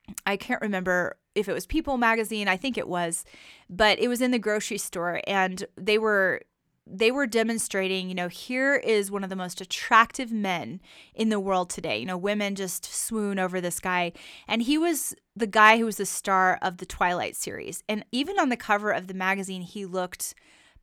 I can't remember if it was People magazine I think it was but it was in the grocery store and they were they were demonstrating you know here is one of the most attractive men in the world today you know women just swoon over this guy and he was the guy who was the star of the Twilight series and even on the cover of the magazine he looked